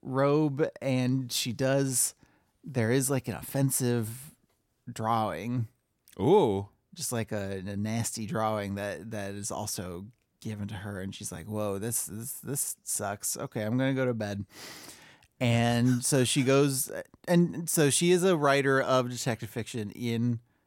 robe and she does there is like an offensive drawing oh just like a, a nasty drawing that that is also Given to her, and she's like, "Whoa, this is this sucks." Okay, I'm gonna go to bed. And so she goes, and so she is a writer of detective fiction in